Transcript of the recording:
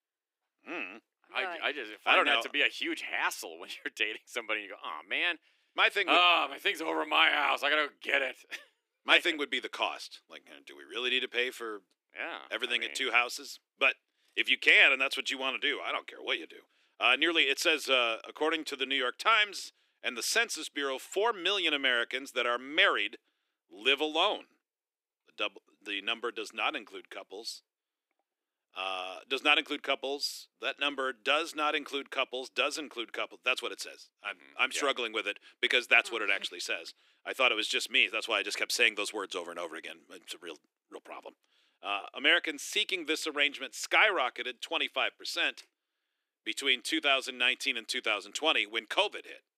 Huh. Hmm. Like, I I just find I don't have to be a huge hassle when you're dating somebody. And you go, oh, man. My, thing would, oh, my thing's over my house. I gotta get it. My thing would be the cost. Like, you know, do we really need to pay for yeah, everything I mean. at two houses? But if you can and that's what you want to do, I don't care what you do. Uh nearly it says uh according to the New York Times and the Census Bureau, four million Americans that are married live alone. The double the number does not include couples. Uh, does not include couples. That number does not include couples, does include couples. That's what it says. I'm, I'm yeah. struggling with it because that's what it actually says. I thought it was just me. That's why I just kept saying those words over and over again. It's a real real problem. Uh, Americans seeking this arrangement skyrocketed 25% between 2019 and 2020 when COVID hit.